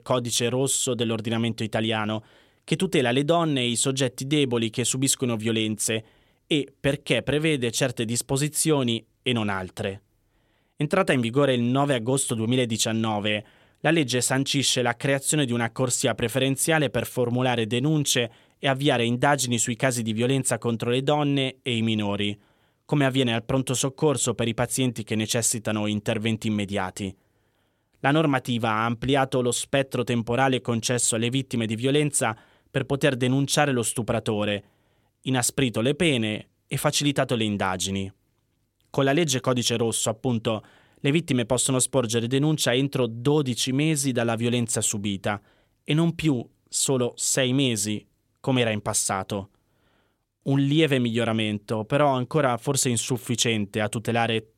Codice Rosso dell'ordinamento italiano, che tutela le donne e i soggetti deboli che subiscono violenze, e perché prevede certe disposizioni e non altre. Entrata in vigore il 9 agosto 2019, la legge sancisce la creazione di una corsia preferenziale per formulare denunce e avviare indagini sui casi di violenza contro le donne e i minori come avviene al pronto soccorso per i pazienti che necessitano interventi immediati. La normativa ha ampliato lo spettro temporale concesso alle vittime di violenza per poter denunciare lo stupratore, inasprito le pene e facilitato le indagini. Con la legge codice rosso, appunto, le vittime possono sporgere denuncia entro 12 mesi dalla violenza subita e non più solo 6 mesi, come era in passato. Un lieve miglioramento, però ancora forse insufficiente a tutelare